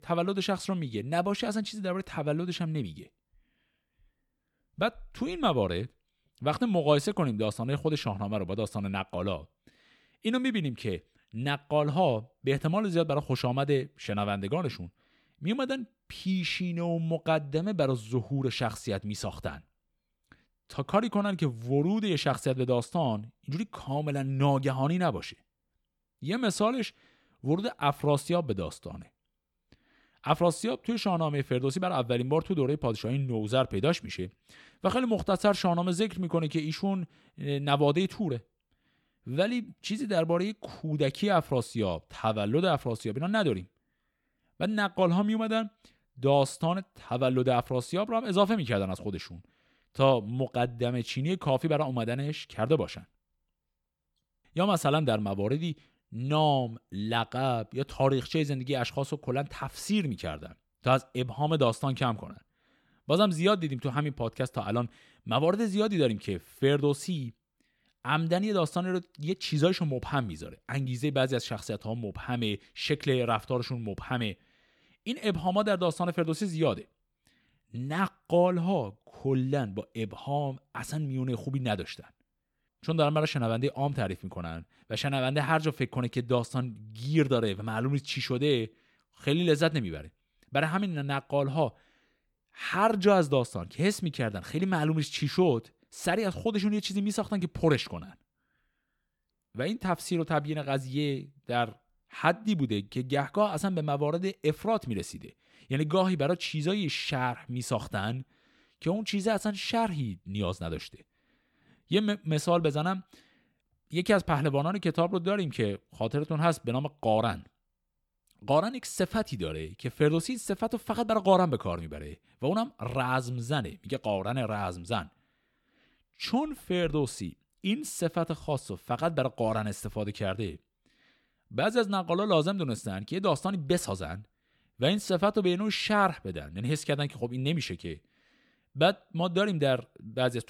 تولد شخص رو میگه نباشه اصلا چیزی درباره تولدش هم نمیگه بعد تو این موارد وقتی مقایسه کنیم داستانه خود شاهنامه رو با داستان نقالا اینو میبینیم که نقال ها به احتمال زیاد برای خوش آمد شنوندگانشون میامدن پیشینه و مقدمه برای ظهور شخصیت میساختن تا کاری کنن که ورود یه شخصیت به داستان اینجوری کاملا ناگهانی نباشه یه مثالش ورود افراسیاب به داستانه افراسیاب توی شاهنامه فردوسی بر اولین بار تو دوره پادشاهی نوزر پیداش میشه و خیلی مختصر شاهنامه ذکر میکنه که ایشون نواده توره ولی چیزی درباره کودکی افراسیاب تولد افراسیاب اینا نداریم و نقال ها میومدن داستان تولد افراسیاب رو هم اضافه میکردن از خودشون تا مقدمه چینی کافی برای اومدنش کرده باشن یا مثلا در مواردی نام لقب یا تاریخچه زندگی اشخاص رو کلا تفسیر میکردن تا از ابهام داستان کم کنن بازم زیاد دیدیم تو همین پادکست تا الان موارد زیادی داریم که فردوسی عمدنی داستان رو یه چیزاییشون مبهم میذاره انگیزه بعضی از شخصیت ها مبهمه شکل رفتارشون مبهمه این ابهامات در داستان فردوسی زیاده نقال ها کلن با ابهام اصلا میونه خوبی نداشتن چون دارن برای شنونده عام تعریف میکنن و شنونده هر جا فکر کنه که داستان گیر داره و معلوم چی شده خیلی لذت نمیبره برای همین نقال ها هر جا از داستان که حس میکردن خیلی معلومش چی شد سریع از خودشون یه چیزی میساختن که پرش کنن و این تفسیر و تبیین قضیه در حدی بوده که گهگاه اصلا به موارد افراط میرسیده یعنی گاهی برای چیزای شرح میساختن که اون چیزه اصلا شرحی نیاز نداشته یه مثال بزنم یکی از پهلوانان کتاب رو داریم که خاطرتون هست به نام قارن قارن یک صفتی داره که فردوسی این صفت رو فقط برای قارن به کار میبره و اونم رزمزنه میگه قارن رزمزن چون فردوسی این صفت خاص رو فقط برای قارن استفاده کرده بعضی از نقالا لازم دونستن که یه داستانی بسازن و این صفت رو به یه شرح بدن یعنی حس کردن که خب این نمیشه که بعد ما داریم در بعضی از